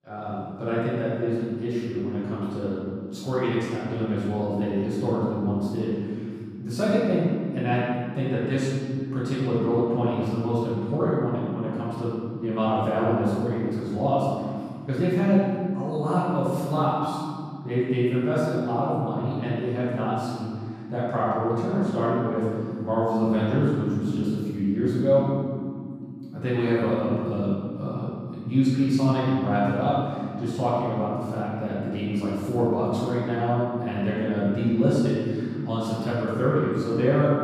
But I think that is an issue when it comes to Square Enix not doing as well as they historically once did. The second thing, and I think that this particular bullet point is the most important one when it, when it comes to the amount of value that Square Enix has lost, because they've had... A lot of flops. They they've invested a lot of money and they have not seen that proper return. Starting with Marvel's Avengers, which was just a few years ago, I think we have a, a, a, a news piece on it and wrap it up. Just talking about the fact that the game is like four bucks right now, and they're going to delist it on September 30th. So they are